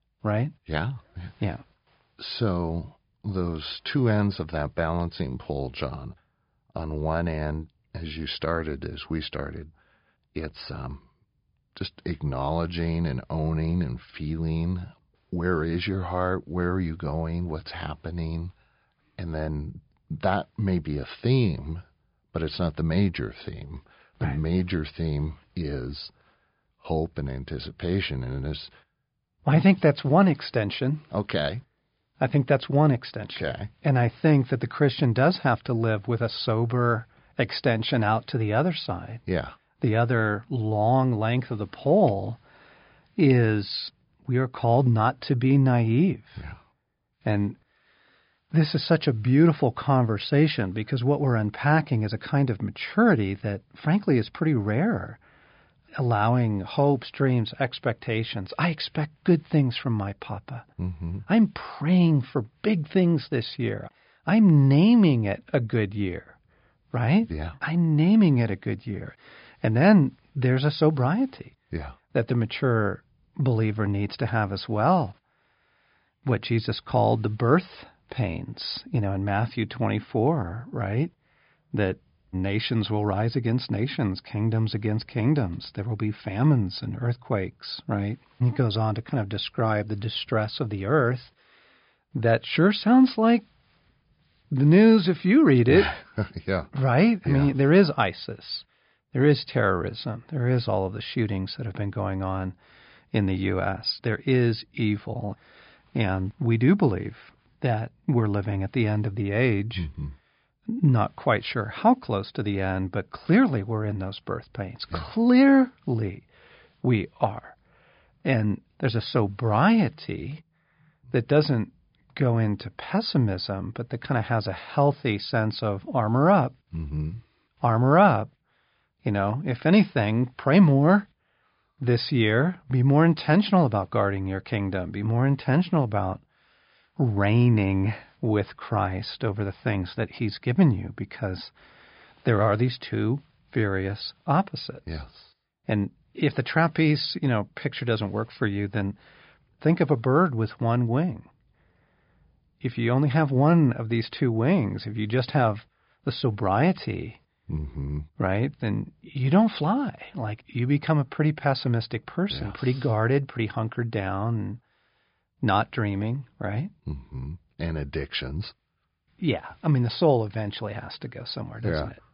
Right. Yeah. yeah. Yeah. So those two ends of that balancing pole, John. On one end, as you started, as we started, it's um, just acknowledging and owning and feeling. Where is your heart? Where are you going? What's happening? And then that may be a theme, but it's not the major theme. The right. major theme is hope and anticipation, and it's well, I think that's one extension, okay, I think that's one extension okay. and I think that the Christian does have to live with a sober extension out to the other side, yeah, the other long length of the pole is we are called not to be naive yeah. and this is such a beautiful conversation because what we're unpacking is a kind of maturity that, frankly, is pretty rare, allowing hopes, dreams, expectations. I expect good things from my papa. Mm-hmm. I'm praying for big things this year. I'm naming it a good year, right? Yeah. I'm naming it a good year. And then there's a sobriety yeah. that the mature believer needs to have as well, what Jesus called the birth – pains you know in Matthew 24 right that nations will rise against nations kingdoms against kingdoms there will be famines and earthquakes right and he goes on to kind of describe the distress of the earth that sure sounds like the news if you read it yeah. yeah. right yeah. i mean there is isis there is terrorism there is all of the shootings that have been going on in the us there is evil and we do believe that we're living at the end of the age mm-hmm. not quite sure how close to the end but clearly we're in those birth pains clearly we are and there's a sobriety that doesn't go into pessimism but that kind of has a healthy sense of armor up mm-hmm. armor up you know if anything pray more this year be more intentional about guarding your kingdom be more intentional about reigning with Christ over the things that He's given you, because there are these two various opposites. Yes. And if the trapeze, you know, picture doesn't work for you, then think of a bird with one wing. If you only have one of these two wings, if you just have the sobriety, mm-hmm. right, then you don't fly. Like you become a pretty pessimistic person, yes. pretty guarded, pretty hunkered down. And not dreaming, right,, mm-hmm. and addictions, yeah, I mean, the soul eventually has to go somewhere, doesn 't yeah. it